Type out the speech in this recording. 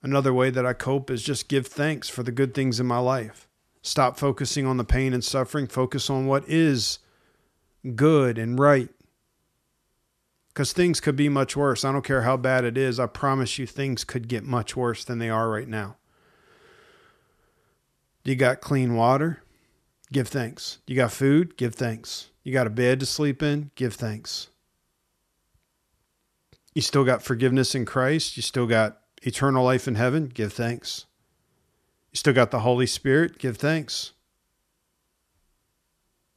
Another way that I cope is just give thanks for the good things in my life. Stop focusing on the pain and suffering. Focus on what is good and right. Because things could be much worse. I don't care how bad it is. I promise you, things could get much worse than they are right now. You got clean water? Give thanks. You got food? Give thanks. You got a bed to sleep in? Give thanks. You still got forgiveness in Christ? You still got eternal life in heaven give thanks you still got the holy spirit give thanks